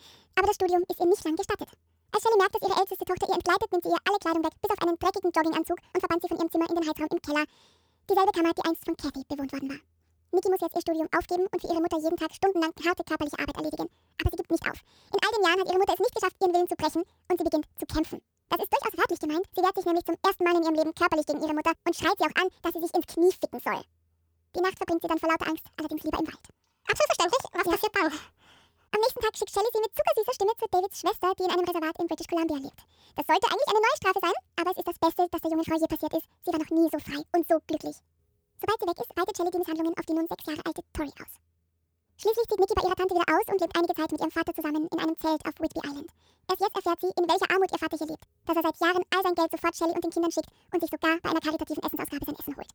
aber das Studium ist ihr nicht lang gestattet. Als Shelley merkt, dass ihre älteste Tochter ihr entgleitet, nimmt sie ihr alle Kleidung weg, bis auf einen dreckigen Jogginganzug, und verbannt sie von ihrem Zimmer in den Heizraum im Keller. Dieselbe Kammer, die einst von Cathy bewohnt worden war. Niki muss jetzt ihr Studium aufgeben und für ihre Mutter jeden Tag stundenlang harte körperliche Arbeit erledigen. Aber sie gibt nicht auf. In all den Jahren hat ihre Mutter es nicht geschafft, ihren Willen zu brechen und sie beginnt zu kämpfen. Das ist durchaus wörtlich gemeint. Sie wehrt sich nämlich zum ersten Mal in ihrem Leben körperlich gegen ihre Mutter und schreit sie auch an, dass sie sich ins Knie ficken soll. Die Nacht verbringt sie dann vor lauter Angst allerdings lieber im Wald. Absolut verständlich. Was ja. passiert dann? Am nächsten Tag schickt Shelley sie mit zuckersüßer Stimme zu Davids Schwester, die in einem Reservat in British Columbia lebt. Das sollte eigentlich eine neue Strafe sein, aber es ist das Beste, das der jungen Frau je passiert ist. Sie war noch nie so frei und so glücklich. Sobald sie weg ist, weitet Shelley die Misshandlungen auf die nun sechs Jahre alte Tori aus. Schließlich zieht Nikki bei ihrer Tante wieder aus und lebt einige Zeit mit ihrem Vater zusammen in einem Zelt auf Whitby Island. Erst jetzt erfährt sie, in welcher Armut ihr Vater hier lebt, dass er seit Jahren all sein Geld sofort Shelley und den Kindern schickt und sich sogar bei einer karitativen Essensausgabe sein Essen holt.